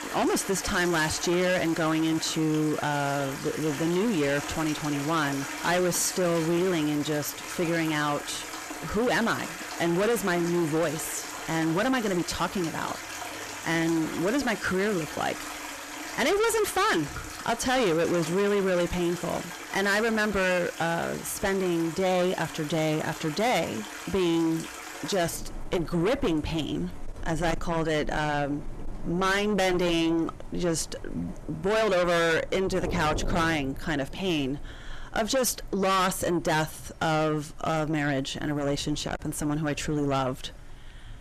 almost this time last year and going into uh, the, the, the new year of 2021, I was still reeling and just figuring out who am I? And what is my new voice? And what am I going to be talking about? And what does my career look like? And it wasn't fun. I'll tell you, it was really, really painful. And I remember uh, spending day after day after day being just in gripping pain, as I called it um, mind bending, just boiled over into the couch crying kind of pain. Of just loss and death of a marriage and a relationship and someone who I truly loved,